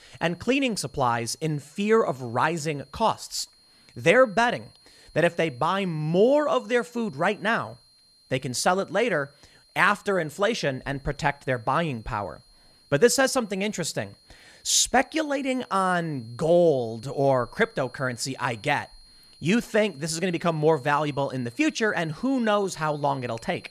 and cleaning supplies in fear of rising costs. They're betting. That if they buy more of their food right now, they can sell it later after inflation and protect their buying power. But this says something interesting speculating on gold or cryptocurrency, I get. You think this is gonna become more valuable in the future, and who knows how long it'll take.